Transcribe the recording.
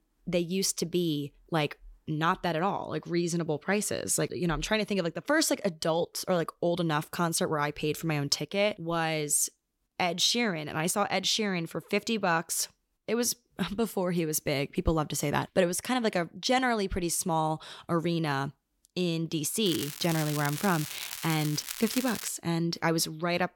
they used to be like, not that at all, like reasonable prices. Like, you know, I'm trying to think of like the first like adult or like old enough concert where I paid for my own ticket was Ed Sheeran. And I saw Ed Sheeran for 50 bucks. It was before he was big. People love to say that. But it was kind of like a generally pretty small arena in DC, generally where I'm from, and 50 bucks. And I was right up